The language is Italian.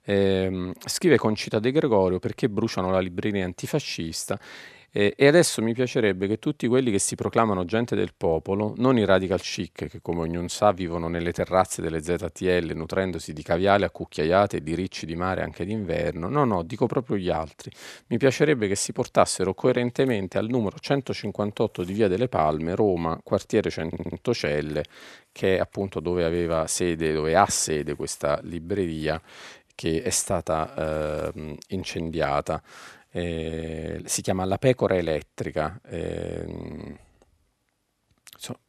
eh, scrive con Città De Gregorio perché bruciano la libreria antifascista. E adesso mi piacerebbe che tutti quelli che si proclamano gente del popolo, non i radical chic che come ognuno sa vivono nelle terrazze delle ZTL nutrendosi di caviale a cucchiaiate e di ricci di mare anche d'inverno, no no, dico proprio gli altri. Mi piacerebbe che si portassero coerentemente al numero 158 di Via delle Palme, Roma, quartiere Centocelle, che è appunto dove aveva sede, dove ha sede questa libreria che è stata eh, incendiata. Eh, si chiama la pecora elettrica eh, insomma,